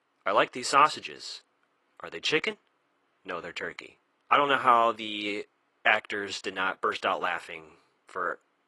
I like these sausages. Are they chicken? No, they're turkey. I don't know how the. Actors did not burst out laughing for